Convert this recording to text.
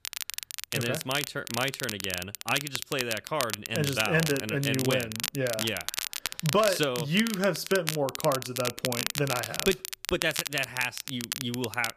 then it's my turn my turn again i could just play that card and, end and the just battle end it and, and you and win. win yeah yeah but so, you have spent more cards at that point than i have but but that's that has you. You will have